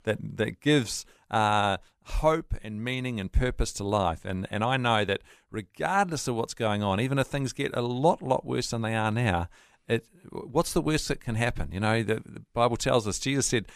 that that gives uh, hope and meaning and purpose to life. And and I know that regardless of what's going on, even if things get a lot lot worse than they are now. It, what's the worst that can happen? You know, the, the Bible tells us, Jesus said,